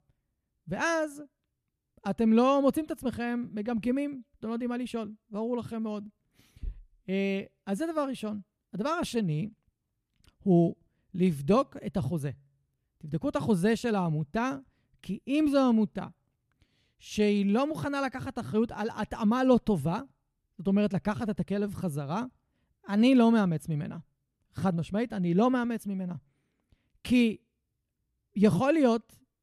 ואז אתם לא מוצאים את עצמכם מגמגמים, אתם לא יודעים מה לשאול, ברור לכם מאוד. אה, אז זה דבר ראשון. הדבר השני, הוא לבדוק את החוזה. תבדקו את החוזה של העמותה, כי אם זו עמותה שהיא לא מוכנה לקחת אחריות על התאמה לא טובה, זאת אומרת, לקחת את הכלב חזרה, אני לא מאמץ ממנה. חד משמעית, אני לא מאמץ ממנה. כי יכול להיות